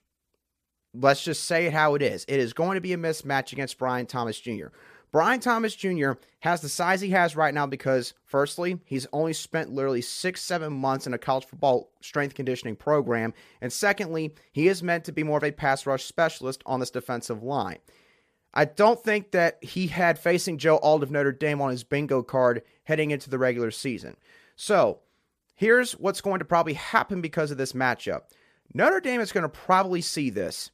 Let's just say it how it is. It is going to be a mismatch against Brian Thomas Jr. Brian Thomas Jr. has the size he has right now because firstly, he's only spent literally six, seven months in a college football strength conditioning program. And secondly, he is meant to be more of a pass rush specialist on this defensive line. I don't think that he had facing Joe Ald of Notre Dame on his bingo card heading into the regular season. So here's what's going to probably happen because of this matchup. Notre Dame is going to probably see this.